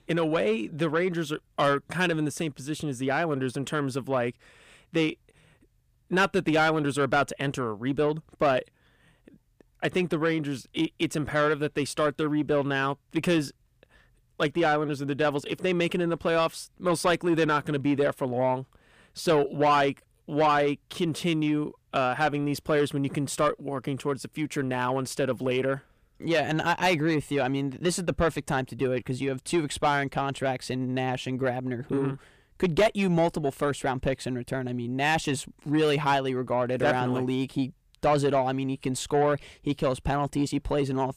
In a way the Rangers are kind of in the same position as the Islanders in terms of like they not that the Islanders are about to enter a rebuild but I think the Rangers it's imperative that they start their rebuild now because like the Islanders or the Devils, if they make it in the playoffs, most likely they're not going to be there for long. So why why continue uh, having these players when you can start working towards the future now instead of later? Yeah, and I, I agree with you. I mean, this is the perfect time to do it because you have two expiring contracts in Nash and Grabner who mm-hmm. could get you multiple first-round picks in return. I mean, Nash is really highly regarded Definitely. around the league. He does it all. I mean, he can score. He kills penalties. He plays in all